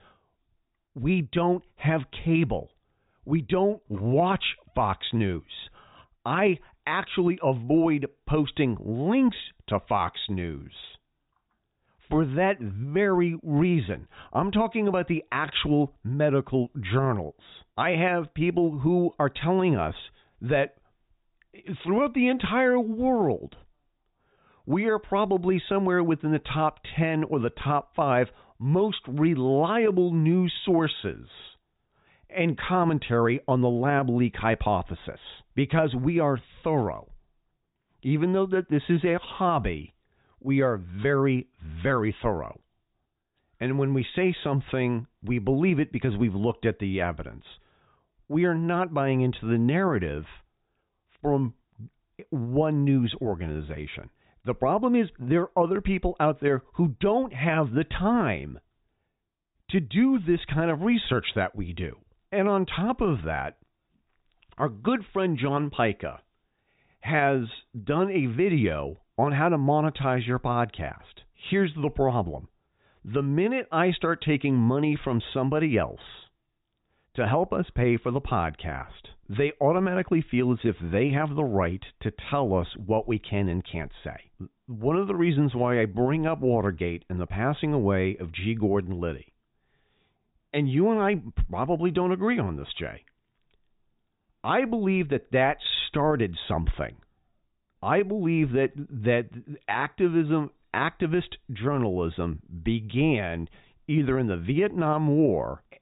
We don't have cable. We don't watch Fox News. I actually avoid posting links to Fox News for that very reason. I'm talking about the actual medical journals. I have people who are telling us that throughout the entire world, we are probably somewhere within the top 10 or the top 5 most reliable news sources and commentary on the lab leak hypothesis because we are thorough. Even though that this is a hobby, we are very very thorough. And when we say something, we believe it because we've looked at the evidence. We are not buying into the narrative from one news organization. The problem is, there are other people out there who don't have the time to do this kind of research that we do. And on top of that, our good friend John Pica has done a video on how to monetize your podcast. Here's the problem the minute I start taking money from somebody else, to help us pay for the podcast, they automatically feel as if they have the right to tell us what we can and can't say. One of the reasons why I bring up Watergate and the passing away of G. Gordon Liddy. And you and I probably don't agree on this, Jay. I believe that that started something. I believe that that activism activist journalism began either in the Vietnam War